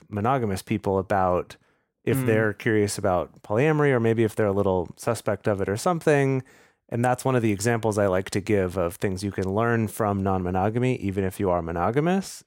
monogamous people about if mm-hmm. they're curious about polyamory or maybe if they're a little suspect of it or something and that's one of the examples i like to give of things you can learn from non-monogamy even if you are monogamous